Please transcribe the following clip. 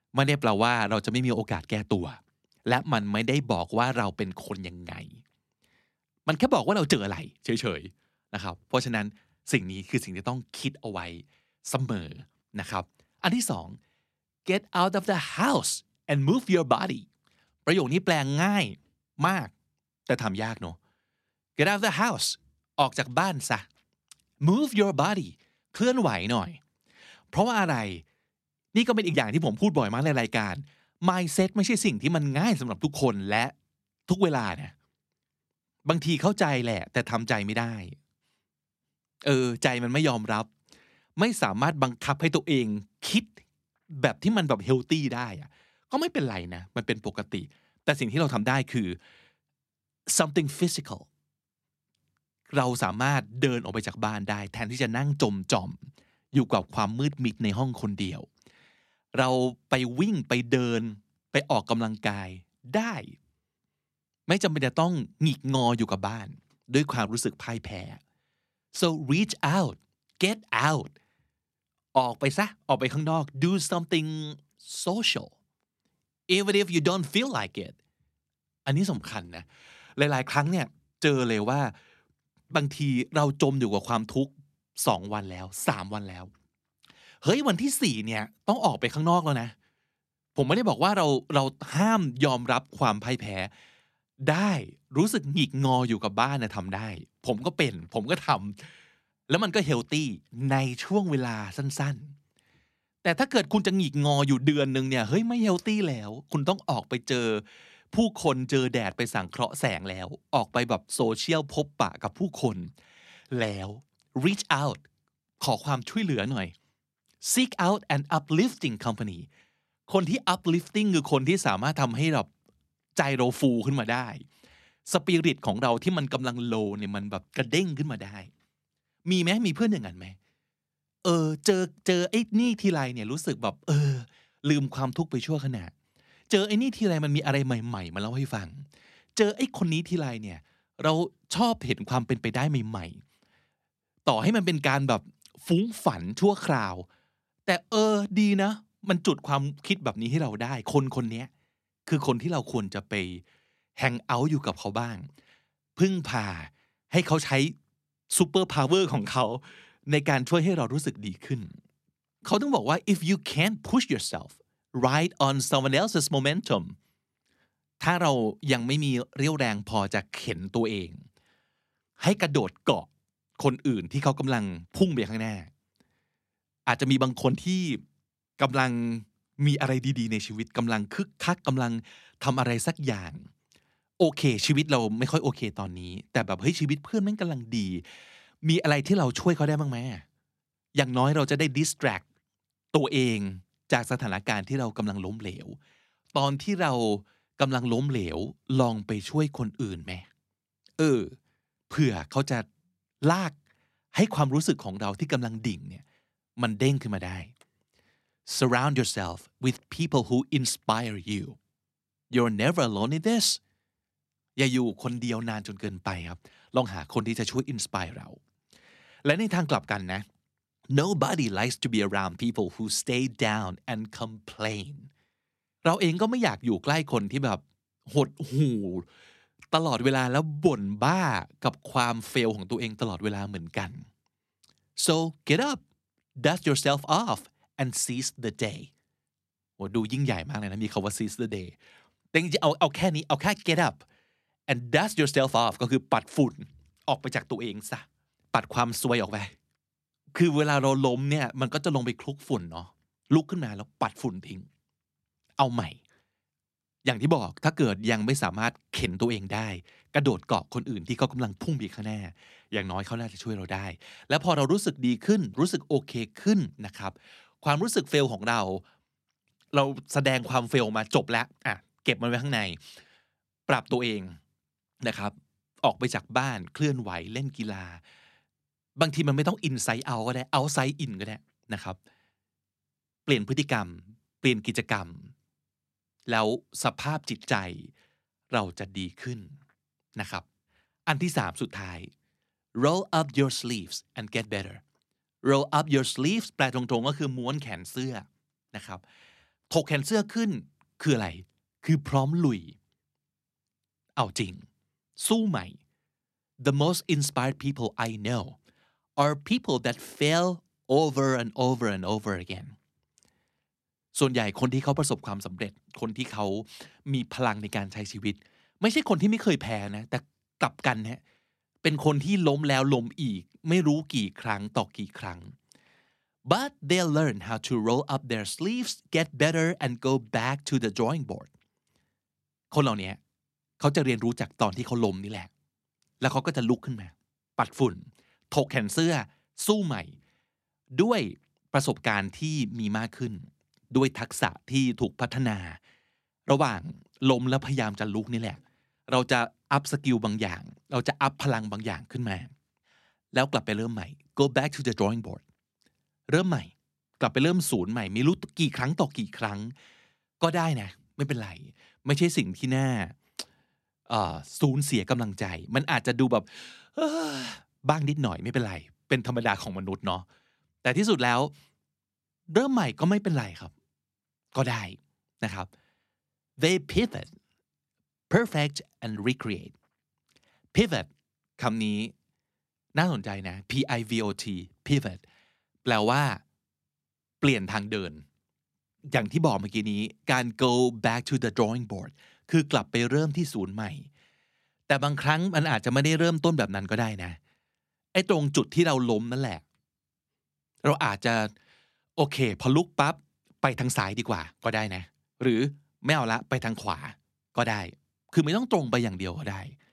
ไม่ได้แปลว่าเราจะไม่มีโอกาสแก้ตัวและมันไม่ได้บอกว่าเราเป็นคนยังไงมันแค่บอกว่าเราเจออะไรเฉยๆนะครับเพราะฉะนั้นสิ่งนี้คือสิ่งที่ต้องคิดเอาไว้สเสมอนะครับอันที่สอง get out of the house and move your body ประโยคนี้แปลง,ง่ายมากแต่ทำยากเนอะ Get out the house ออกจากบ้านซะ Move your body เคลื่อนไหวหน่อยเพราะว่าอะไรนี่ก็เป็นอีกอย่างที่ผมพูดบ่อยมากในรายการ Mindset ไม่ใช่สิ่งที่มันง่ายสำหรับทุกคนและทุกเวลาเนี่ยบางทีเข้าใจแหละแต่ทำใจไม่ได้เออใจมันไม่ยอมรับไม่สามารถบังคับให้ตัวเองคิดแบบที่มันแบบเฮลตี้ได้อะก็ไม่เป็นไรนะมันเป็นปกติแต่สิ่งที่เราทำได้คือ something physical เราสามารถเดินออกไปจากบ้านได้แทนที่จะนั่งจมจอมอยู่กับความมืดมิดในห้องคนเดียวเราไปวิ่งไปเดินไปออกกำลังกายได้ไม่จำเป็นจะต้องหงิกงออยู่กับบ้านด้วยความรู้สึกพ่ายแพ้ so reach out get out ออกไปซะออกไปข้างนอก do something social even if you don't feel like it อันนี้สำคัญนะหลายๆครั้งเนี่ยเจอเลยว่าบางทีเราจมอยู่กับความทุกข์สอวันแล้วสวันแล้วเฮ้ยวันที่4เนี่ยต้องออกไปข้างนอกแล้วนะผมไม่ได้บอกว่าเราเราห้ามยอมรับความพ่ายแพ้ได้รู้สึกหงิกงออยู่กับบ้านนะทำได้ผมก็เป็นผมก็ทำแล้วมันก็เฮลตี้ในช่วงเวลาสั้นๆแต่ถ้าเกิดคุณจะหงิกงออยู่เดือนหนึ่งเนี่ยเฮ้ยไม่เฮลตี้แล้วคุณต้องออกไปเจอผู้คนเจอแดดไปสั่งเคราะห์แสงแล้วออกไปแบบโซเชียลพบปะกับผู้คนแล้ว reach out ขอความช่วยเหลือหน่อย seek out and uplifting company คนที่ uplifting คือคนที่สามารถทำให้แบบใจเราฟูขึ้นมาได้สปิริตของเราที่มันกำลังโลเนี่ยมันแบบกระเด้งขึ้นมาได้มีไหมมีเพื่อนอย่างนั้นไหมเออเจอเจอไอ้นี่ทีไรเนี่ยรู้สึกแบบเออลืมความทุกข์ไปชั่วขณะเจอไอ้นี่ทีไรมันมีอะไรใหม่ๆมาเล่าให้ฟังเจอไอ้คนนี้ทีไรเนี่ยเราชอบเห็นความเป็นไปได้ใหม่ๆต่อให้มันเป็นการแบบฟุ้งฝันชั่วคราวแต่เออดีนะมันจุดความคิดแบบนี้ให้เราได้คนคนนี้คือคนที่เราควรจะไปแฮงเอาท์อยู่กับเขาบ้างพึ่งพาให้เขาใช้ซูเปอร์พาวเวอร์ของเขาในการช่วยให้เรารู้สึกดีขึ้นเขาต้องบอกว่า if you can't push yourself ride right on someone else's momentum ถ้าเรายังไม่มีเรี่ยวแรงพอจะเข็นตัวเองให้กระโดดเกาะคนอื่นที่เขากำลังพุ่งไปข้างหน้าอาจจะมีบางคนที่กำลังมีอะไรดีๆในชีวิตกำลังคึกคักกำลังทำอะไรสักอย่างโอเคชีวิตเราไม่ค่อยโอเคตอนนี้แต่แบบเฮ้ยชีวิตเพื่อนแม่งกำลังดีมีอะไรที่เราช่วยเขาได้บ้างไหมอย่างน้อยเราจะได้ดิสแทรกตัวเองจากสถานาการณ์ที่เรากำลังล้มเหลวตอนที่เรากำลังล้มเหลวลองไปช่วยคนอื่นไหมเออเพื่อเขาจะลากให้ความรู้สึกของเราที่กำลังดิ่งเนี่ยมันเด้งขึ้นมาได้ Surround yourself with people who inspire you You're never alone in this อย่าอยู่คนเดียวนานจนเกินไปครับลองหาคนที่จะช่วยอินสปายเราและในทางกลับกันนะ nobody likes to be around people who stay down and complain เราเองก็ไม่อยากอย,กอยู่ใกล้คนที่แบบหดหูตลอดเวลาแล้วบ่นบ้ากับความเฟลของตัวเองตลอดเวลาเหมือนกัน so get up dust yourself off and seize the day โดูยิ่งใหญ่มากเลยนะมีคาว่า seize the day แต่เอาแค่นี้เอาแค่ get up and dust yourself off ก็คือปัดฝุ่นออกไปจากตัวเองซะปัดความซวยออกไปคือเวลาเราล้มเนี่ยมันก็จะลงไปคลุกฝุ่นเนาะลุกขึ้นมาแล้วปัดฝุ่นทิ้งเอาใหม่อย่างที่บอกถ้าเกิดยังไม่สามารถเข็นตัวเองได้กระโดดเกาะคนอื่นที่เขากาลังพุ่งไปข้างหน้าอย่างน้อยเขาแน่จะช่วยเราได้แล้วพอเรารู้สึกดีขึ้นรู้สึกโอเคขึ้นนะครับความรู้สึกเฟลของเราเราแสดงความเฟลมาจบแล้วอ่ะเก็บมันไว้ข้างในปรับตัวเองนะครับออกไปจากบ้านเคลื่อนไหวเล่นกีฬาบางทีมันไม่ต้องอินไซด์เอาก็ได้เอาไซด์อินก็ได้นะครับเปลี่ยนพฤติกรรมเปลี่ยนกิจกรรมแล้วสภาพจิตใจเราจะดีขึ้นนะครับอันที่สามสุดท้าย roll up your sleeves and get better roll up your sleeves แปลตรงๆก็คือม้วนแขนเสือ้อนะครับถกแขนเสื้อขึ้นคืออะไรคือพร้อมลุยเอาจริงสู้ใหม่ the most inspired people I know Are people that fail over and over and over again. ส่วนใหญ่คนที่เขาประสบความสำเร็จคนที่เขามีพลังในการใช้ชีวิตไม่ใช่คนที่ไม่เคยแพ้นะแต่กลับกันเนเป็นคนที่ล้มแล้วล้มอีกไม่รู้กี่ครั้งต่อกี่ครั้ง But they learn how to roll up their sleeves, get better, and go back to the drawing board. คนเหล่าเนี้ยเขาจะเรียนรู้จากตอนที่เขาล้มนี่แหละแล้วเขาก็จะลุกขึ้นมาปัดฝุ่นถกแขนเสือ้อสู้ใหม่ด้วยประสบการณ์ที่มีมากขึ้นด้วยทักษะที่ถูกพัฒนาระหว่างลมและพยายามจะลุกนี่แหละเราจะอัพสกิลบางอย่างเราจะอัพพลังบางอย่างขึ้นมาแล้วกลับไปเริ่มใหม่ go back to the drawing board เริ่มใหม่กลับไปเริ่มศูนย์ใหม่ไม่รู้กี่ครั้งต่อกี่ครั้งก็ได้นะไม่เป็นไรไม่ใช่สิ่งที่น่ศูนย์เสียกำลังใจมันอาจจะดูแบบบ้างนิดหน่อยไม่เป็นไรเป็นธรรมดาของมนุษย์เนาะแต่ที่สุดแล้วเริ่มใหม่ก็ไม่เป็นไรครับก็ได้นะครับ they pivot perfect and recreate pivot คำนี้น่าสนใจนะ pivot pivot แปลว,ว่าเปลี่ยนทางเดินอย่างที่บอกเมื่อกี้นี้การ go back to the drawing board คือกลับไปเริ่มที่ศูนย์ใหม่แต่บางครั้งมันอาจจะไม่ได้เริ่มต้นแบบนั้นก็ได้นะไอ้ตรงจุดที่เราล้มนั่นแหละเราอาจจะโอเคพอลุกปับ๊บไปทางซ้ายดีกว่าก็ได้นะหรือแม้เอาละไปทางขวาก็ได้คือไม่ต้องตรงไปอย่างเดียวก็ไ